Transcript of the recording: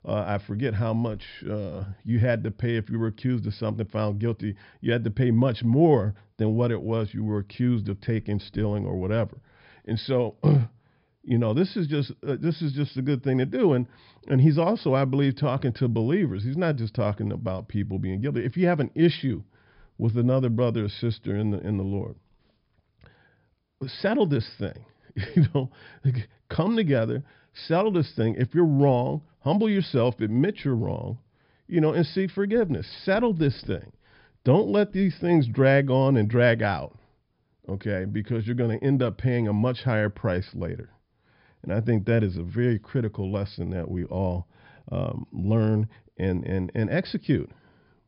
uh, I forget how much uh, you had to pay if you were accused of something found guilty. You had to pay much more than what it was you were accused of taking, stealing, or whatever. And so, you know, this is just, uh, this is just a good thing to do. And, and he's also, I believe, talking to believers. He's not just talking about people being guilty. If you have an issue with another brother or sister in the, in the Lord, settle this thing you know come together settle this thing if you're wrong humble yourself admit you're wrong you know and seek forgiveness settle this thing don't let these things drag on and drag out okay because you're going to end up paying a much higher price later and i think that is a very critical lesson that we all um, learn and, and, and execute